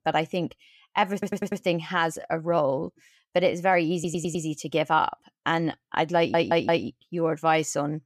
but I think everything has a role, but it's very easy to give up. And I'd like your advice on,